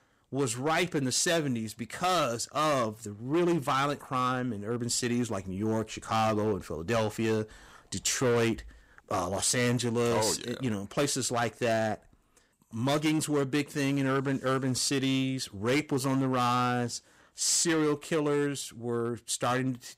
was ripe in the 70s because of the really violent crime in urban cities like New York, Chicago, and Philadelphia, Detroit, uh, Los Angeles, oh, yeah. you know, places like that. Muggings were a big thing in urban urban cities. Rape was on the rise. Serial killers were starting